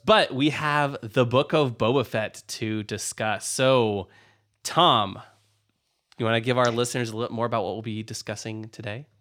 but we have the book of Boba Fett to discuss. So, Tom, you want to give our listeners a little more about what we'll be discussing today?